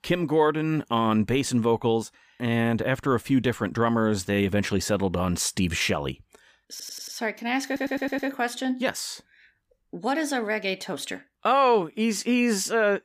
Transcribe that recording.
Kim Gordon on bass and vocals, and after a few different drummers, they eventually settled on Steve Shelley. Sorry, can I ask a question? Yes. What is a reggae toaster? Oh, he's he's uh,